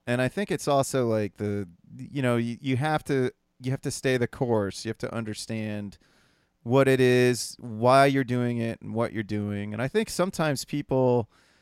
and I think it's also like the you know you, you have to you have to stay the course. You have to understand what it is, why you're doing it and what you're doing. And I think sometimes people